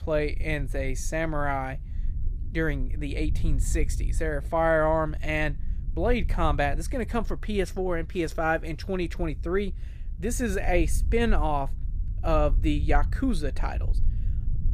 as a samurai during the 1860s. There are firearm and blade combat. This is going to come for PS4 and PS5 in 2023. This is a spin-off of the Yakuza titles.